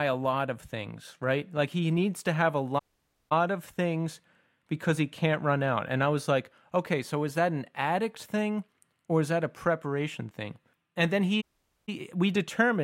a lot of things, right? Like he needs to have a lot of things because he can't run out. And I was like, "Okay, so is that an addict thing or is that a preparation thing?" And then he we